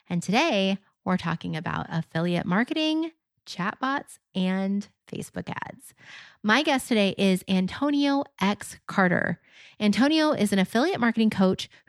And today, we're talking about affiliate marketing, chatbots, and Facebook ads. My guest today is Antonio X. Carter. Antonio is an affiliate marketing coach